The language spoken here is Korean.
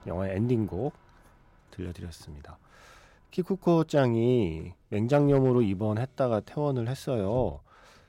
영화의 엔딩곡 들려드렸습니다 키쿠코짱이 맹장염으로 입원했다가 퇴원을 했어요